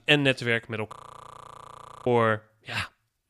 en netwerk met elkaar Voor ja.